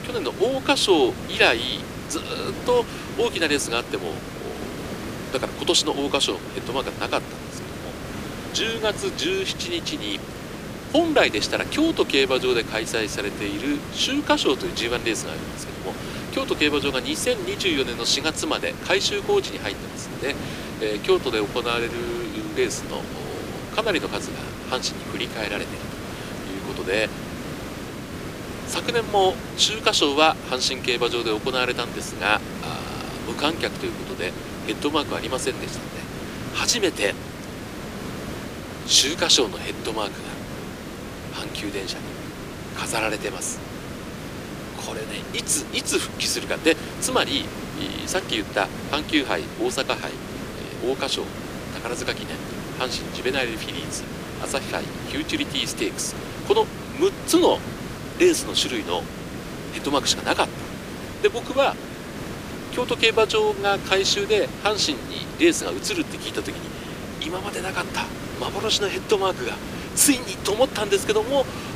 去年の大花賞以来ずっと大きなレースがあってもだから今年の大花賞もヘッドマークがなかったんですけども10月17日に本来でしたら京都競馬場で開催されている週華賞という G1 レースがあるんですけども京都競馬場が2024年の4月まで改修工事に入ってますんで、えー、京都で行われるレースのーかなりの数が阪神に振り返られているということで昨年も週華賞は阪神競馬場で行われたんですがあ無観客ということでヘッドマークはありませんでしたので初めて週華賞のヘッドマークが。阪急電車に飾られてますこれねいついつ復帰するかでつまりさっき言った阪急杯大阪杯桜花賞宝塚記念阪神ジベナリルフィリーズ朝日杯フューチュリティーステークスこの6つのレースの種類のヘッドマークしかなかったで僕は京都競馬場が改修で阪神にレースが移るって聞いた時に今までなかった。幻のヘッドマークがついにと思ったんですけども